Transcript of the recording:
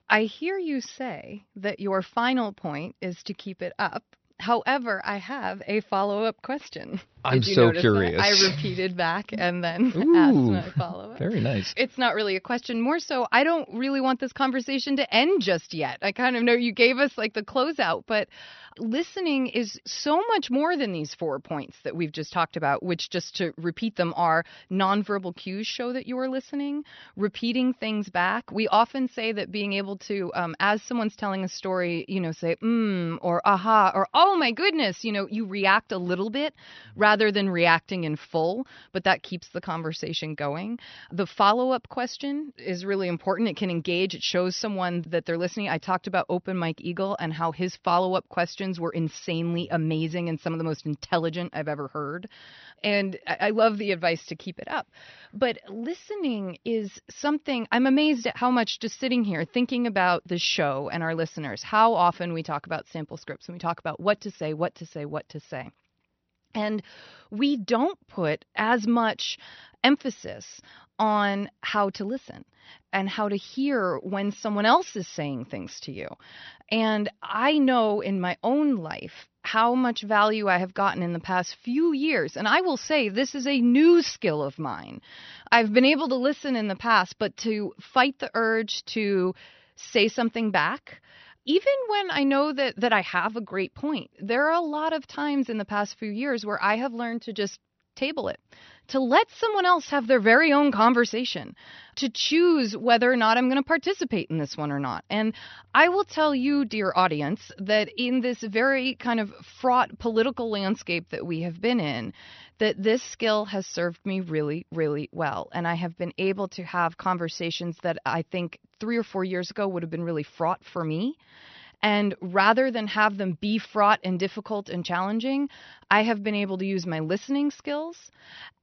I hear you say that your final point is to keep it up. However, I have a follow up question. Did I'm so curious. I repeated back and then Ooh, asked my follow up. Very nice. It's not really a question. More so, I don't really want this conversation to end just yet. I kind of know you gave us like the closeout, but listening is so much more than these four points that we've just talked about, which just to repeat them are nonverbal cues show that you are listening, repeating things back. We often say that being able to, um, as someone's telling a story, you know, say, hmm, or aha, or oh my goodness, you know, you react a little bit rather. Rather than reacting in full, but that keeps the conversation going. The follow up question is really important. It can engage, it shows someone that they're listening. I talked about Open Mike Eagle and how his follow up questions were insanely amazing and some of the most intelligent I've ever heard. And I-, I love the advice to keep it up. But listening is something I'm amazed at how much just sitting here thinking about the show and our listeners, how often we talk about sample scripts and we talk about what to say, what to say, what to say. And we don't put as much emphasis on how to listen and how to hear when someone else is saying things to you. And I know in my own life how much value I have gotten in the past few years. And I will say this is a new skill of mine. I've been able to listen in the past, but to fight the urge to say something back even when i know that that i have a great point there are a lot of times in the past few years where i have learned to just Table it, to let someone else have their very own conversation, to choose whether or not I'm going to participate in this one or not. And I will tell you, dear audience, that in this very kind of fraught political landscape that we have been in, that this skill has served me really, really well. And I have been able to have conversations that I think three or four years ago would have been really fraught for me. And rather than have them be fraught and difficult and challenging, I have been able to use my listening skills